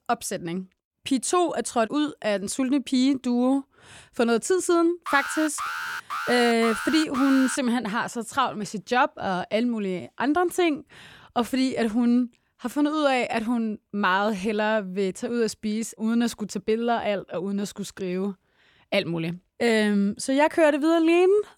opsætning. P2 er trådt ud af den sultne pige duo for noget tid siden, faktisk. Øh, fordi hun simpelthen har så travlt med sit job og alle mulige andre ting, og fordi at hun har fundet ud af, at hun meget hellere vil tage ud og spise, uden at skulle tage billeder og alt, og uden at skulle skrive alt muligt. Øh, så jeg kører det videre alene,